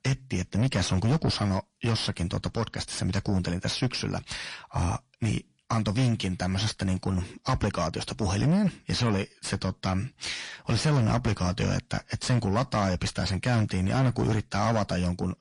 etsiä, että mikä se on, kun joku sanoi jossakin tuota podcastissa, mitä kuuntelin tässä syksyllä, uh, niin antoi vinkin tämmöisestä niin kuin applikaatiosta puhelimeen, ja se oli, se tota, oli sellainen applikaatio, että, että, sen kun lataa ja pistää sen käyntiin, niin aina kun yrittää avata jonkun,